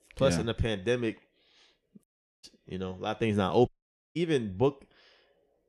plus yeah. in the pandemic, you know, a lot of things not open. even book